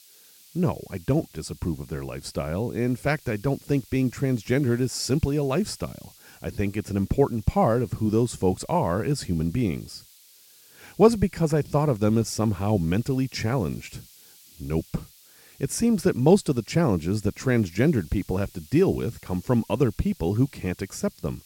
No, I don't disapprove of their lifestyle. In fact, I don't think being transgendered is simply a lifestyle. I think it's an important part of who those folks are as human beings. Was it because I thought of them as somehow mentally challenged? Nope. It seems that most of the challenges that transgendered people have to deal with come from other people who can't accept them.